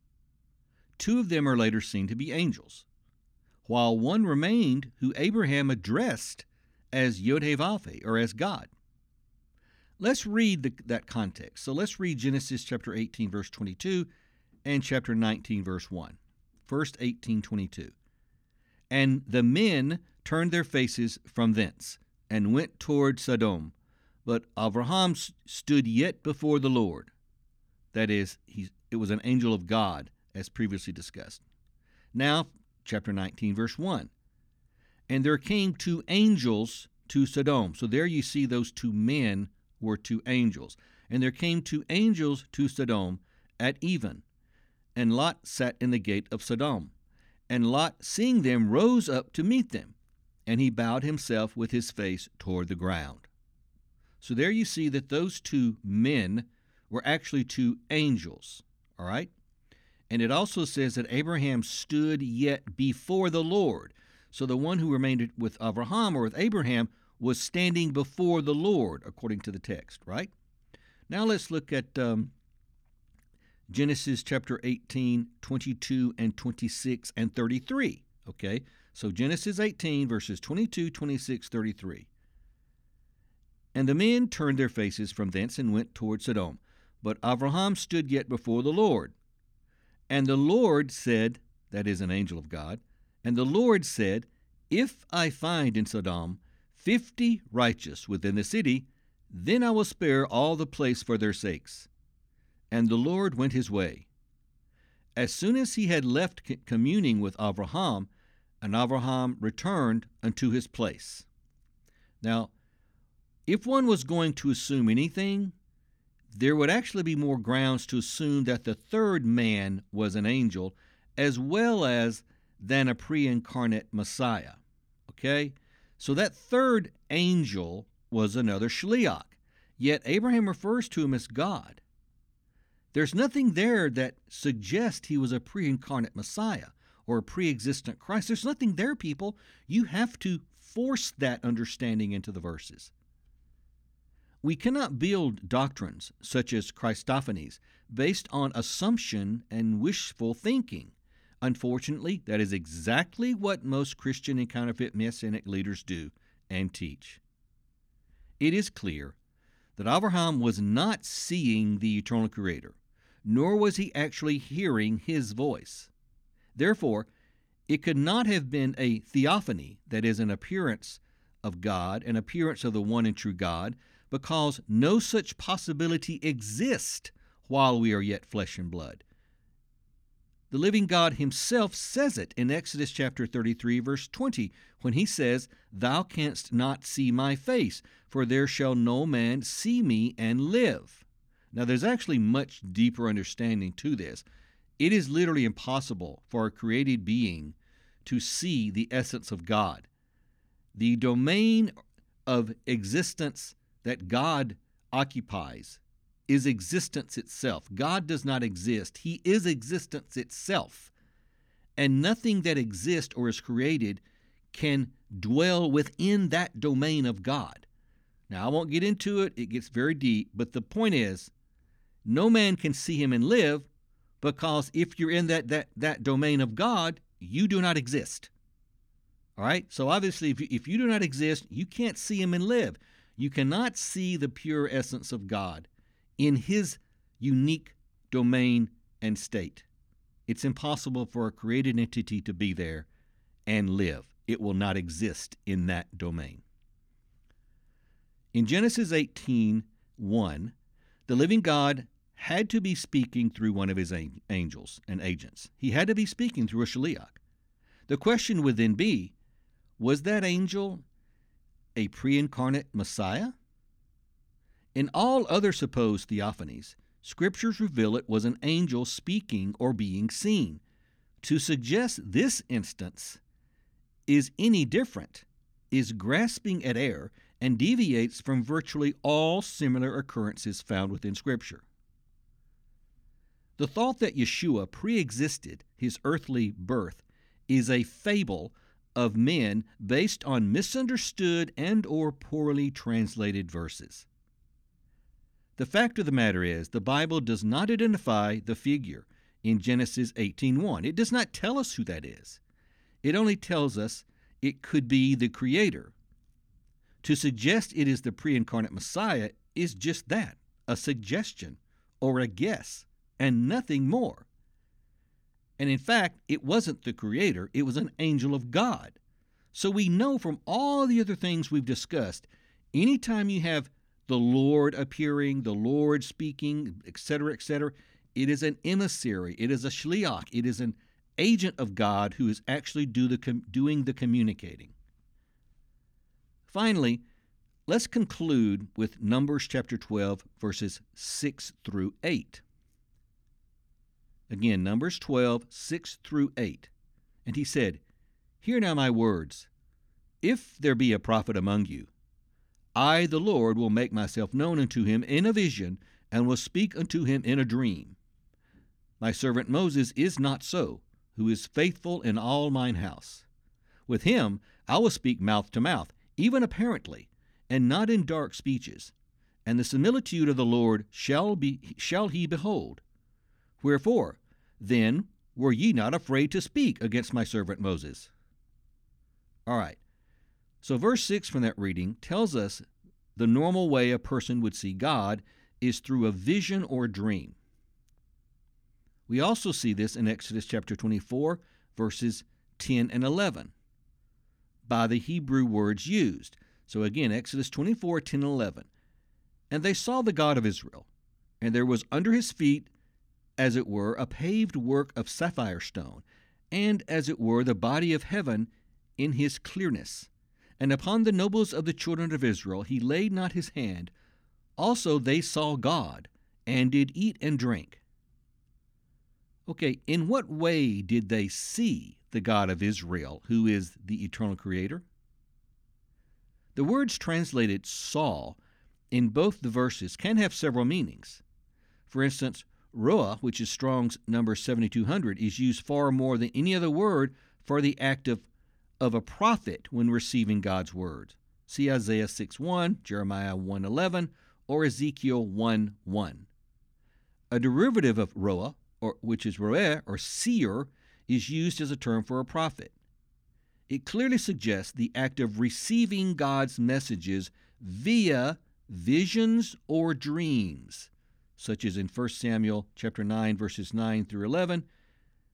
Two of them are later seen to be angels, while one remained who Abraham addressed as YHWH or as God let's read the, that context. so let's read genesis chapter 18 verse 22 and chapter 19 verse 1. First, eighteen, twenty-two, and the men turned their faces from thence and went toward sodom. but abraham s- stood yet before the lord. that is, he's, it was an angel of god, as previously discussed. now, chapter 19 verse 1. and there came two angels to sodom. so there you see those two men were two angels and there came two angels to sodom at even and lot sat in the gate of sodom and lot seeing them rose up to meet them and he bowed himself with his face toward the ground. so there you see that those two men were actually two angels all right and it also says that abraham stood yet before the lord so the one who remained with abraham or with abraham. Was standing before the Lord, according to the text, right? Now let's look at um, Genesis chapter 18, 22 and 26 and 33, okay? So Genesis 18, verses 22, 26, 33. And the men turned their faces from thence and went toward Sodom. But Avraham stood yet before the Lord. And the Lord said, that is an angel of God, and the Lord said, If I find in Sodom, Fifty righteous within the city, then I will spare all the place for their sakes. And the Lord went his way. As soon as he had left communing with Avraham, and Avraham returned unto his place. Now, if one was going to assume anything, there would actually be more grounds to assume that the third man was an angel, as well as than a pre-incarnate Messiah. Okay. So, that third angel was another Sheliach, yet Abraham refers to him as God. There's nothing there that suggests he was a pre incarnate Messiah or a pre existent Christ. There's nothing there, people. You have to force that understanding into the verses. We cannot build doctrines such as Christophanes based on assumption and wishful thinking unfortunately that is exactly what most christian and counterfeit messianic leaders do and teach. it is clear that abraham was not seeing the eternal creator nor was he actually hearing his voice therefore it could not have been a theophany that is an appearance of god an appearance of the one and true god because no such possibility exists while we are yet flesh and blood. The Living God Himself says it in Exodus chapter 33, verse 20, when He says, "Thou canst not see My face, for there shall no man see Me and live." Now, there's actually much deeper understanding to this. It is literally impossible for a created being to see the essence of God, the domain of existence that God occupies. Is existence itself. God does not exist. He is existence itself. And nothing that exists or is created can dwell within that domain of God. Now, I won't get into it, it gets very deep. But the point is, no man can see Him and live because if you're in that, that, that domain of God, you do not exist. All right? So obviously, if you, if you do not exist, you can't see Him and live. You cannot see the pure essence of God. In his unique domain and state, it's impossible for a created entity to be there and live. It will not exist in that domain. In Genesis eighteen one, the living God had to be speaking through one of his angels and agents. He had to be speaking through a Sheliok. The question would then be, was that angel a pre incarnate Messiah? In all other supposed theophanies, scriptures reveal it was an angel speaking or being seen. To suggest this instance is any different is grasping at air and deviates from virtually all similar occurrences found within scripture. The thought that Yeshua pre-existed his earthly birth is a fable of men based on misunderstood and/or poorly translated verses. The fact of the matter is, the Bible does not identify the figure in Genesis 18.1. It does not tell us who that is. It only tells us it could be the Creator. To suggest it is the pre-incarnate Messiah is just that, a suggestion or a guess, and nothing more. And in fact, it wasn't the Creator, it was an angel of God. So we know from all the other things we've discussed, anytime you have The Lord appearing, the Lord speaking, etc., etc. It is an emissary. It is a shliach. It is an agent of God who is actually doing the communicating. Finally, let's conclude with Numbers chapter 12, verses 6 through 8. Again, Numbers 12, 6 through 8, and he said, "Hear now my words. If there be a prophet among you." I the Lord will make myself known unto him in a vision and will speak unto him in a dream. My servant Moses is not so, who is faithful in all mine house. With him I will speak mouth to mouth, even apparently, and not in dark speeches. And the similitude of the Lord shall be shall he behold. Wherefore then were ye not afraid to speak against my servant Moses? All right so verse 6 from that reading tells us the normal way a person would see god is through a vision or dream. we also see this in exodus chapter 24 verses 10 and 11 by the hebrew words used so again exodus 24 10 and 11 and they saw the god of israel and there was under his feet as it were a paved work of sapphire stone and as it were the body of heaven in his clearness and upon the nobles of the children of israel he laid not his hand also they saw god and did eat and drink. okay in what way did they see the god of israel who is the eternal creator the words translated saw in both the verses can have several meanings for instance roa which is strong's number seventy two hundred is used far more than any other word for the act of. Of a prophet when receiving God's words, see Isaiah 6:1, 1, Jeremiah 1:11, 1, or Ezekiel 1:1. 1, 1. A derivative of roa, which is roer or seer, is used as a term for a prophet. It clearly suggests the act of receiving God's messages via visions or dreams, such as in 1 Samuel chapter nine, verses nine through eleven,